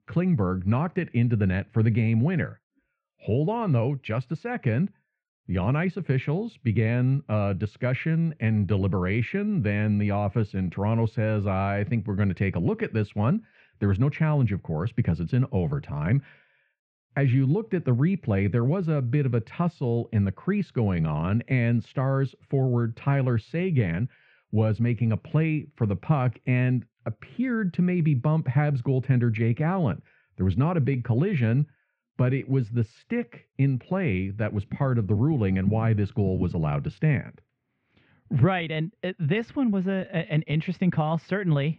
Klingberg knocked it into the net for the game winner. Hold on, though, just a second. The on ice officials began a discussion and deliberation. Then the office in Toronto says, I think we're going to take a look at this one. There was no challenge, of course, because it's in overtime. As you looked at the replay, there was a bit of a tussle in the crease going on, and Stars forward Tyler Sagan was making a play for the puck and appeared to maybe bump Habs goaltender Jake Allen. There was not a big collision. But it was the stick in play that was part of the ruling, and why this goal was allowed to stand. Right, and this one was a an interesting call. Certainly,